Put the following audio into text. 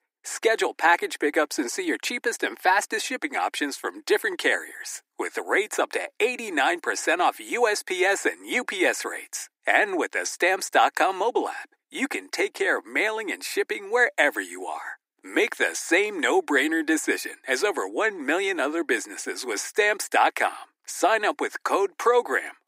Schedule package pickups and see your cheapest and fastest shipping options from different carriers with rates up to 89% off USPS and UPS rates. And with the stamps.com mobile app, you can take care of mailing and shipping wherever you are. Make the same no-brainer decision as over 1 million other businesses with stamps.com. Sign up with code PROGRAM